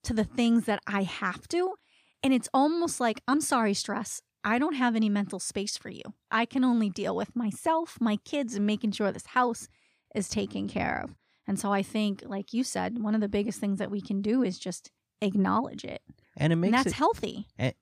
to the things that i have to and it's almost like i'm sorry stress i don't have any mental space for you i can only deal with myself my kids and making sure this house is taken care of and so i think like you said one of the biggest things that we can do is just acknowledge it and it makes and that's it, healthy and,